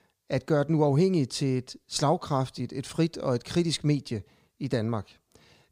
at gøre den uafhængige til et slagkræftigt, et frit og et kritisk medie i Danmark.